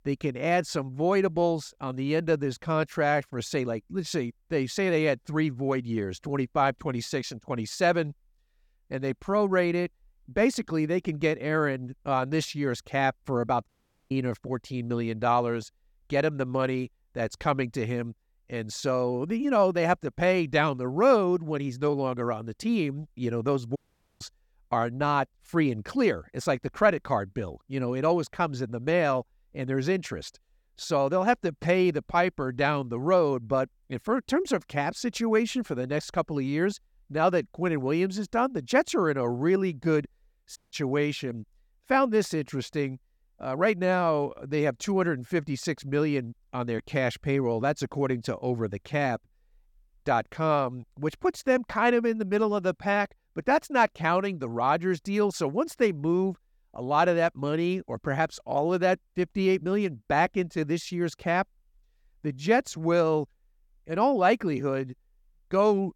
they can add some voidables on the end of this contract for say like let's say they say they had three void years 25 26 and 27 and they prorate it basically they can get aaron on this year's cap for about 13 or 14 million dollars get him the money that's coming to him and so, the, you know, they have to pay down the road when he's no longer on the team. You know, those voidables are not free and clear. It's like the credit card bill, you know, it always comes in the mail and there's interest. So they'll have to pay the Piper down the road. But in terms of cap situation for the next couple of years, now that Quinn and Williams is done, the Jets are in a really good situation. Found this interesting. Uh, right now they have 256 million on their cash payroll that's according to overthecap.com which puts them kind of in the middle of the pack but that's not counting the Rodgers deal so once they move a lot of that money or perhaps all of that 58 million back into this year's cap the jets will in all likelihood go